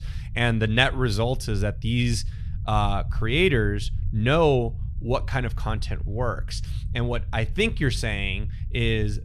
And the net results is that these uh, creators know what kind of content works. And what I think you're saying is